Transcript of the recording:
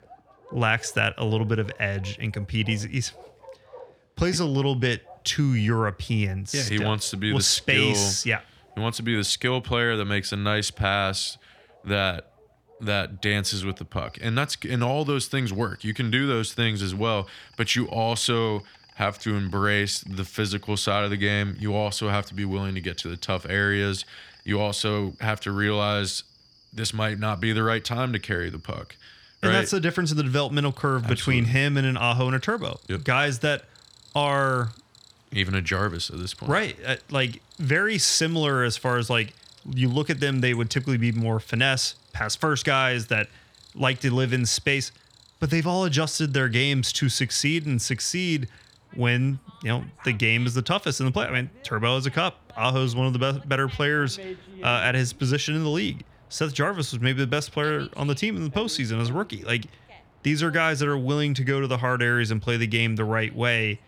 lacks that a little bit of edge and compete. He's he plays a little bit too European. Yeah, he wants to be with the space. skill. Yeah, he wants to be the skill player that makes a nice pass that that dances with the puck. And that's and all those things work. You can do those things as well. But you also have to embrace the physical side of the game. You also have to be willing to get to the tough areas. You also have to realize this might not be the right time to carry the puck right? and that's the difference in the developmental curve Absolutely. between him and an aho and a turbo yep. guys that are even a jarvis at this point right like very similar as far as like you look at them they would typically be more finesse pass first guys that like to live in space but they've all adjusted their games to succeed and succeed when you know the game is the toughest in the play i mean turbo is a cup Ajo is one of the better players uh, at his position in the league Seth Jarvis was maybe the best player on the team in the postseason as a rookie. Like, these are guys that are willing to go to the hard areas and play the game the right way.